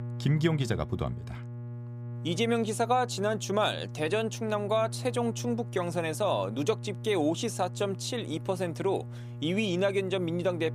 김기용 기자가 보도합니다. 이재명 기사가 지난 주말 대전 충남과 최종 충북 경선에서 누적 집계 54.72%로 2위 이낙연 전 민주당